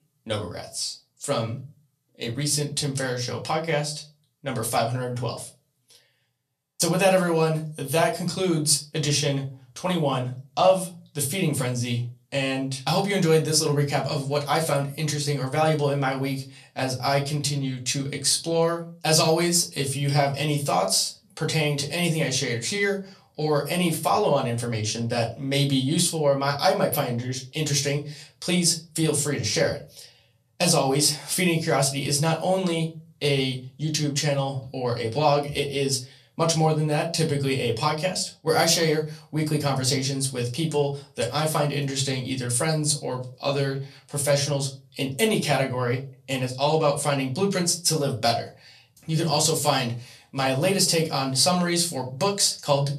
Novogratz from a recent Tim Ferriss Show podcast, number 512. So, with that, everyone, that concludes edition. 21 of the Feeding Frenzy. And I hope you enjoyed this little recap of what I found interesting or valuable in my week as I continue to explore. As always, if you have any thoughts pertaining to anything I shared here or any follow on information that may be useful or I might find interesting, please feel free to share it. As always, Feeding Curiosity is not only a YouTube channel or a blog, it is much more than that, typically a podcast where I share weekly conversations with people that I find interesting, either friends or other professionals in any category. And it's all about finding blueprints to live better. You can also find my latest take on summaries for books called